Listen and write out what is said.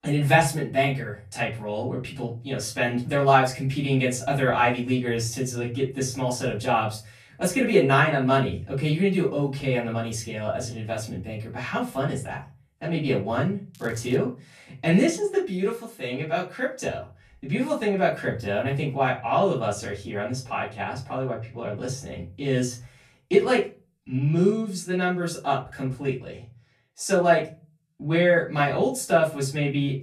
an investment banker type role where people, you know, spend their lives competing against other Ivy Leaguers to, to like get this small set of jobs. That's gonna be a nine on money. Okay, you're gonna do okay on the money scale as an investment banker, but how fun is that? That may be a one or a two. And this is the beautiful thing about crypto. The beautiful thing about crypto, and I think why all of us are here on this podcast, probably why people are listening, is it like moves the numbers up completely. So, like, where my old stuff was maybe